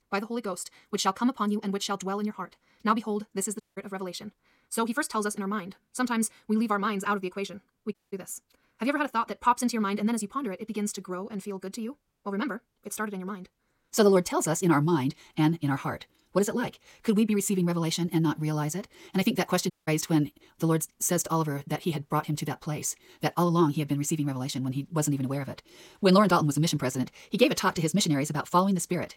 by the Holy Ghost, which shall come upon you and which shall dwell in your heart. Now behold, this is the spirit of revelation. So he first tells us in our mind. Sometimes we leave our minds out of the equation. We do this. Have you ever had a thought that pops into your mind, and then as you ponder it, it begins to grow and feel good to you? Well, remember, it started in your mind. So the Lord tells us in our mind and in our heart what is it like? Could we be receiving revelation and not realize it? And I think that question raised when the Lord says to Oliver that he had brought him to that place. That all along he had been receiving revelation when he wasn't even aware of it. When Lauren Dalton was a mission president, he gave a talk to his missionaries about following the Spirit,